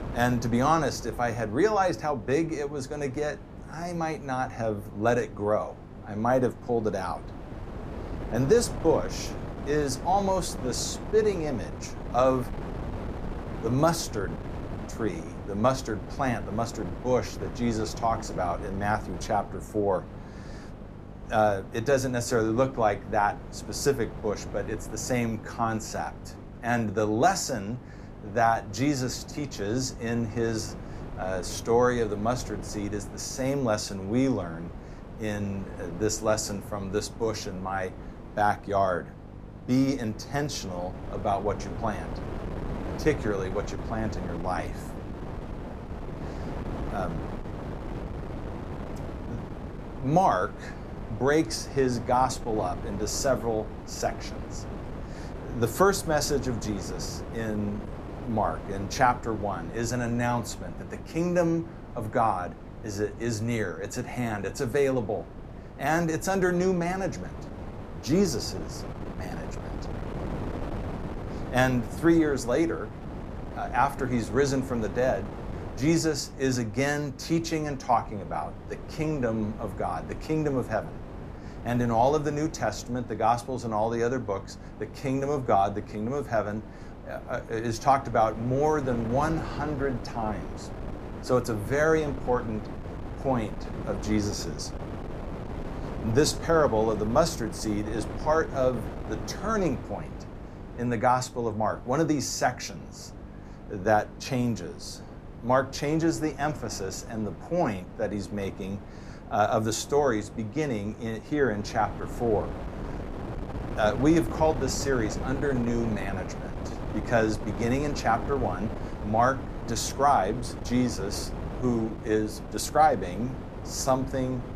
And to be honest, if I had realized how big it was going to get, I might not have let it grow. I might have pulled it out. And this bush is almost the spitting image of. The mustard tree, the mustard plant, the mustard bush that Jesus talks about in Matthew chapter 4. It doesn't necessarily look like that specific bush, but it's the same concept. And the lesson that Jesus teaches in his uh, story of the mustard seed is the same lesson we learn in this lesson from this bush in my backyard. Be intentional about what you plant. Particularly what you plant in your life. Um, Mark breaks his gospel up into several sections. The first message of Jesus in Mark, in chapter one, is an announcement that the kingdom of God is, is near, it's at hand, it's available, and it's under new management, Jesus's management. And three years later, uh, after he's risen from the dead, Jesus is again teaching and talking about the kingdom of God, the kingdom of heaven. And in all of the New Testament, the Gospels, and all the other books, the kingdom of God, the kingdom of heaven uh, is talked about more than 100 times. So it's a very important point of Jesus's. And this parable of the mustard seed is part of the turning point. In the Gospel of Mark, one of these sections that changes. Mark changes the emphasis and the point that he's making uh, of the stories beginning in, here in chapter four. Uh, we have called this series Under New Management because beginning in chapter one, Mark describes Jesus who is describing something